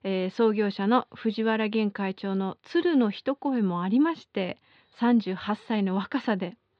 えー、創業者の藤原玄会長の「鶴の一声」もありまして38歳の若さで